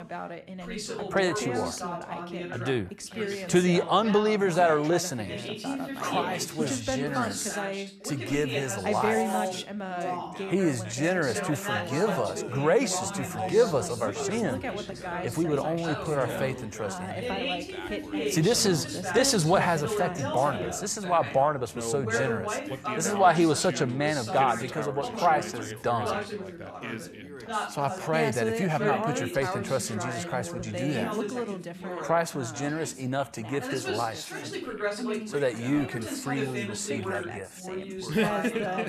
I pray that you are. I do. To the unbelievers that are listening, Christ was generous to give his life. He is generous to forgive us, gracious to forgive us of our sin if we would only put our faith and trust in him. See, this is, this is what has affected Barnabas. This is why Barnabas was so generous. This is why he was such a man of God, because of what Christ has done. So I pray that if you have not put your faith and trust in Jesus Christ, would you do that? Christ was generous enough to give his life so that you can freely receive that gift.